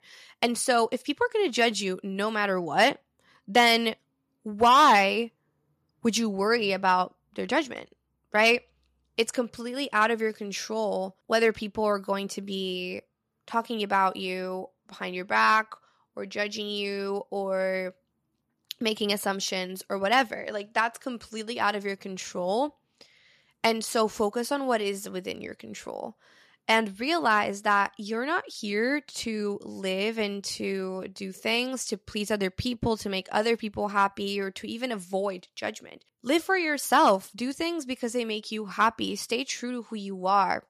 And so, if people are gonna judge you no matter what, then why would you worry about their judgment, right? It's completely out of your control whether people are going to be talking about you behind your back, or judging you, or making assumptions, or whatever. Like, that's completely out of your control. And so, focus on what is within your control. And realize that you're not here to live and to do things to please other people, to make other people happy, or to even avoid judgment. Live for yourself. Do things because they make you happy. Stay true to who you are.